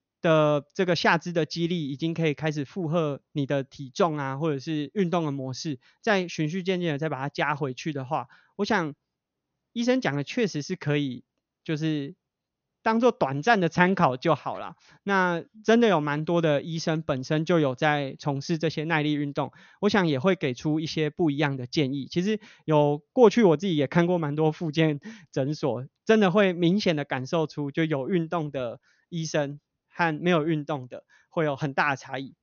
的这个下肢的肌力已经可以开始负荷你的体重啊，或者是运动的模式，再循序渐进的再把它加回去的话，我想医生讲的确实是可以，就是当做短暂的参考就好了。那真的有蛮多的医生本身就有在从事这些耐力运动，我想也会给出一些不一样的建议。其实有过去我自己也看过蛮多附健诊所。真的会明显的感受出，就有运动的医生和没有运动的会有很大的差异